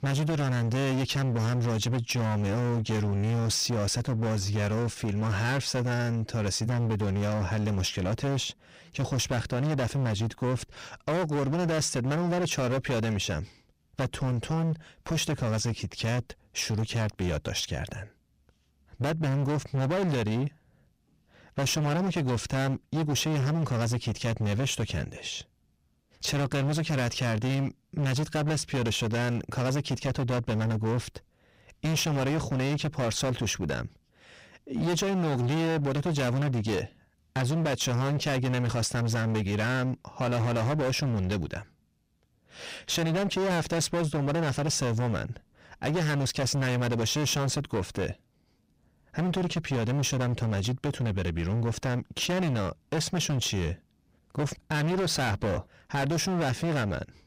مجید و راننده یکم با هم راجب جامعه و گرونی و سیاست و بازیگرا و فیلما حرف زدن تا رسیدم به دنیا و حل مشکلاتش که خوشبختانه دفعه مجید گفت آقا قربون دستت من اونور چهار پیاده میشم و تنتون پشت کاغذ کیتکت شروع کرد به یادداشت کردن بعد بهم به گفت موبایل داری و شماره رو که گفتم یه گوشه همون کاغذ کیتکت نوشت و کندش. چرا قرمز رو که رد کردیم مجید قبل از پیاده شدن کاغذ کیتکت رو داد به من و گفت این شماره خونه که پارسال توش بودم. یه جای نقلی بودات و جوون دیگه از اون بچه ها که اگه نمیخواستم زن بگیرم حالا حالا ها باشون مونده بودم. شنیدم که یه هفته از باز دنبال نفر سومن اگه هنوز کسی نیومده باشه شانست گفته همینطوری که پیاده می شدم تا مجید بتونه بره بیرون گفتم کیان اینا اسمشون چیه؟ گفت امیر و صحبا هر دوشون رفیق من